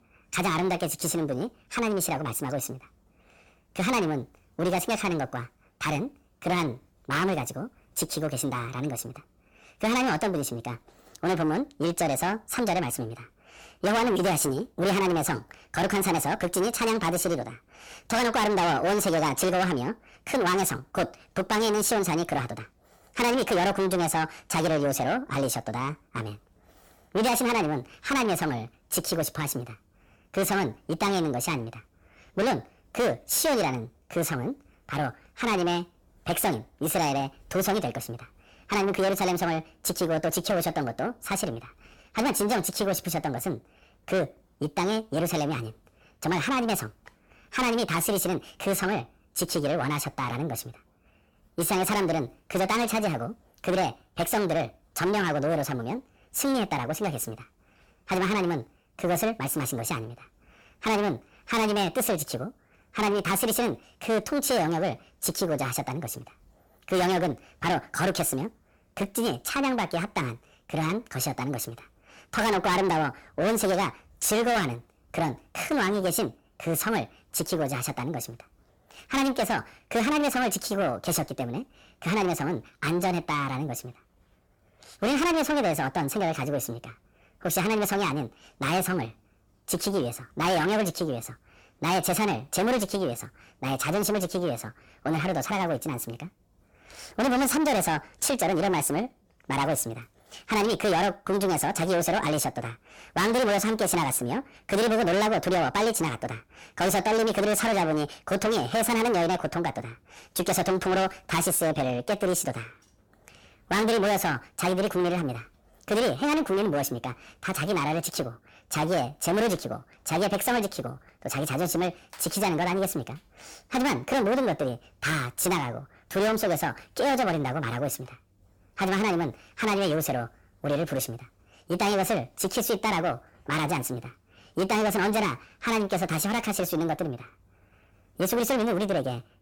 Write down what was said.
가장 아름답게 지키시는 분이 하나님이시라고 말씀하고 있습니다. 그 하나님은 우리가 생각하는 것과 다른 그러한 마음을 가지고 지키고 계신다라는 것입니다. 그 하나님은 어떤 분이십니까? 오늘 본문 1절에서 3절의 말씀입니다. 여호와는 위대하시니 우리 하나님의 성 거룩한 산에서 극진히 찬양받으시리로다. 더가 높고 아름다워 온 세계가 즐거워하며 큰 왕의 성곧 북방에 있는 시온산이 그러하도다. 하나님이 그 여러 궁중에서 자기를 요새로 알리셨도다. 아멘. 위대하신 하나님은 하나님의 성을 지키고 싶어 하십니다. 그 성은 이 땅에 있는 것이 아닙니다. 물론 그 시온이라는 그 성은 바로 하나님의 백성인 이스라엘의 도성이 될 것입니다. 하나님은 그 예루살렘 성을 지키고 또 지켜오셨던 것도 사실입니다. 하지만 진정 지키고 싶으셨던 것은 그이 땅의 예루살렘이 아닌 정말 하나님의 성, 하나님이 다스리시는 그 성을 지키기를 원하셨다라는 것입니다. 이 세상의 사람들은 그저 땅을 차지하고 그들의 백성들을 점령하고 노예로 삼으면 승리했다라고 생각했습니다. 하지만 하나님은 그것을 말씀하신 것이 아닙니다. 하나님은 하나님의 뜻을 지키고 하나님이 다스리시는 그 통치의 영역을 지키고자 하셨다는 것입니다. 그 영역은 바로 거룩했으며 극진이 찬양받기에 합당한 그러한 것이었다는 것입니다. 터가 높고 아름다워 온 세계가 즐거워하는 그런 큰 왕이 계신 그 성을 지키고자 하셨다는 것입니다. 하나님께서 그 하나님의 성을 지키고 계셨기 때문에 그 하나님의 성은 안전했다라는 것입니다. 우리는 하나님의 성에 대해서 어떤 생각을 가지고 있습니까? 혹시 하나님의 성이 아닌 나의 성을 지키기 위해서, 나의 영역을 지키기 위해서, 나의 재산을 재물을 지키기 위해서, 나의 자존심을 지키기 위해서 오늘 하루도 살아가고 있지는 않습니까? 오늘 보면 3절에서 7절은 이런 말씀을 말하고 있습니다. 하나님이 그 여러 궁중에서 자기 요새로 알리셨도다. 왕들이 모여서 함께 지나갔으며 그들이 보고 놀라고 두려워 빨리 지나갔도다. 거기서 떨림이 그들을 사로잡으니 고통이 해산하는 여인의 고통 같도다. 주께서 동풍으로 다시스의 배를 깨뜨리시도다. 왕들이 모여서 자기들이 국리를 합니다. 그들이 행하는 국리는 무엇입니까? 다 자기 나라를 지키고, 자기의 재물을 지키고, 자기의 백성을 지키고, 또 자기 자존심을 지키자는 것 아니겠습니까? 하지만 그런 모든 것들이 다 지나가고 두려움 속에서 깨어져 버린다고 말하고 있습니다. 하지만 하나님은 하나님의 요새로 우리를 부르십니다. 이 땅의 것을 지킬 수 있다라고 말하지 않습니다. 이 땅의 것은 언제나 하나님께서 다시 허락하실 수 있는 것들입니다. 예수 그리스도를 믿는 우리들에게